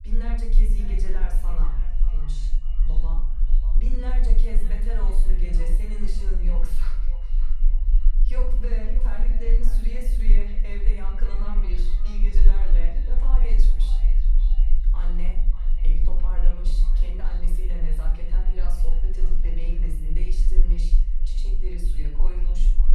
binlerce kez iyi geceler sana demiş. Baba Binlerce kez beter olsun gece senin ışığın yoksa. Yok be terliklerini sürüye sürüye evde yankılanan bir iyi gecelerle yatağa geçmiş. Anne evi toparlamış, kendi annesiyle nezaketen biraz sohbet edip bebeğin bezini değiştirmiş, çiçekleri suya koymuş,